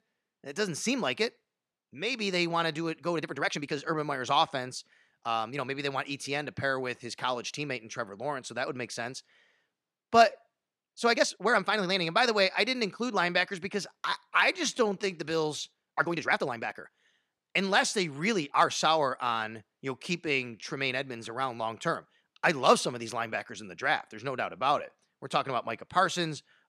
it doesn't seem like it. Maybe they want to do it, go in a different direction because Urban Meyer's offense. Um, you know, maybe they want ETN to pair with his college teammate and Trevor Lawrence, so that would make sense. But so I guess where I'm finally landing. And by the way, I didn't include linebackers because I, I just don't think the Bills are going to draft a linebacker unless they really are sour on you know keeping Tremaine Edmonds around long term. I love some of these linebackers in the draft. There's no doubt about it. We're talking about Micah Parsons.